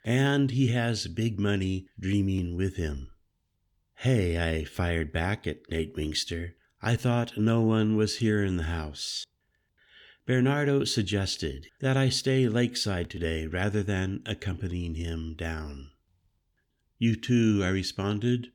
and he has big money dreaming with him. Hey, I fired back at Nate Wingster. I thought no one was here in the house. Bernardo suggested that I stay lakeside today rather than accompanying him down. You too, I responded,